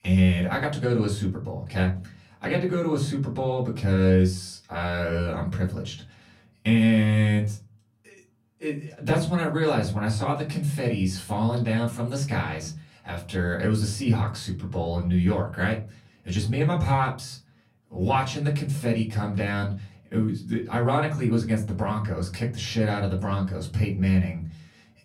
And I got to go to a Super Bowl, okay? I got to go to a Super Bowl because uh, I'm privileged, and it, it, that's when I realized when I saw the confetti's falling down from the skies after it was a Seahawks Super Bowl in New York, right? It was just me and my pops watching the confetti come down. It was ironically it was against the Broncos, kicked the shit out of the Broncos, Peyton Manning,